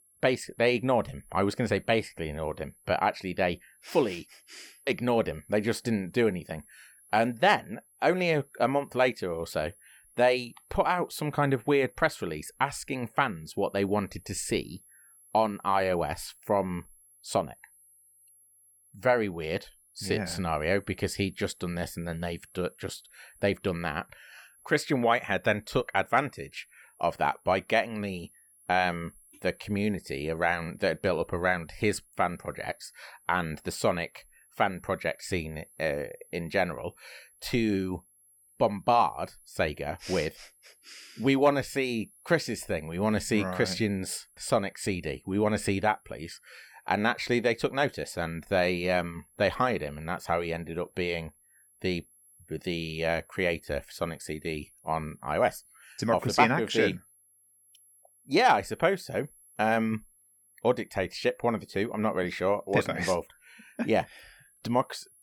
basically they ignored him. I was going to say basically ignored him, but actually they fully ignored him. They just didn't do anything. And then, only a, a month later or so, they put out some kind of weird press release asking fans what they wanted to see. On iOS from Sonic. Very weird c- yeah. scenario because he'd just done this and then they've d- just, they've done that. Christian Whitehead then took advantage of that by getting the, um, the community around that built up around his fan projects and the Sonic fan project scene, uh, in general to, bombard sega with we want to see chris's thing we want to see right. christian's sonic cd we want to see that please and actually they took notice and they um they hired him and that's how he ended up being the the uh, creator for sonic cd on ios democracy in action the, yeah i suppose so um or dictatorship one of the two i'm not really sure Wasn't involved. yeah Democ-